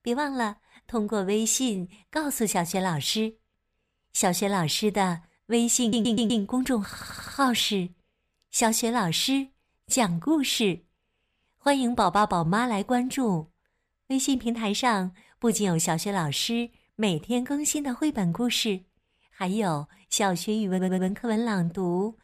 别忘了通过微信告诉小雪老师。小雪老师的微信公众号是“小雪老师讲故事”，欢迎宝爸宝,宝妈,妈来关注。微信平台上不仅有小雪老师每天更新的绘本故事，还有小学语文课文朗读